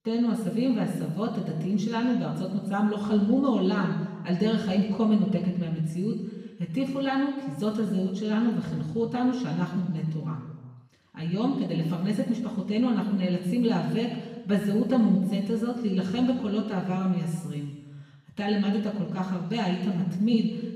הסבים והסבות הדתיים שלנו בארצות מוצאם לא חלמו מעולם על דרך חיים כה מנותקת מהמציאות. הטיפו לנו כי זאת הזהות שלנו וחינכו אותנו שאנחנו בני תורה. היום, כדי לפרנס את משפחותינו, אנחנו נאלצים להיאבק בזהות המומצאת הזאת, להילחם בקולות העבר המייסרים. אתה למדת כל כך הרבה, היית מתמיד,